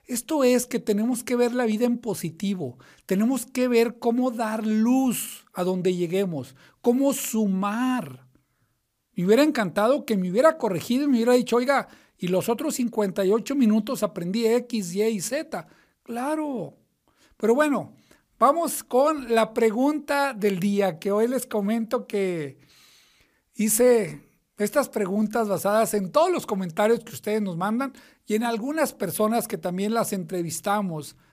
Esto es que tenemos que ver la vida en positivo. Tenemos que ver cómo dar luz a donde lleguemos. Cómo sumar. Me hubiera encantado que me hubiera corregido y me hubiera dicho, oiga, y los otros 58 minutos aprendí X, Y y Z. Claro. Pero bueno, vamos con la pregunta del día que hoy les comento que hice. Estas preguntas basadas en todos los comentarios que ustedes nos mandan y en algunas personas que también las entrevistamos